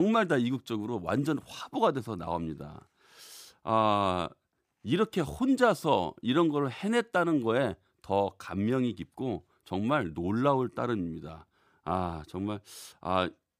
다 이국적으로 완전 화보가 돼서 나옵니다. 아, 이렇게 혼자서 이런 걸 해냈다는 거에 더 감명이 깊고 정말 놀라울 따름입니다. 아, 정말 아,